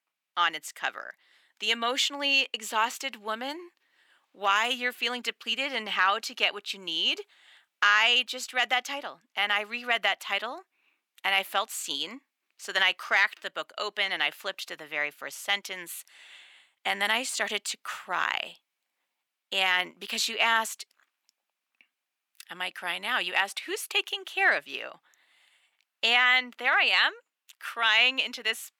on its cover. The Emotionally Exhausted Woman Why You're Feeling Depleted and How to Get What You Need. I just read that title and I reread that title and I felt seen. So then I cracked the book open and I flipped to the very first sentence and then I started to cry. And because you asked, I might cry now. You asked, who's taking care of you? And there I am, crying into this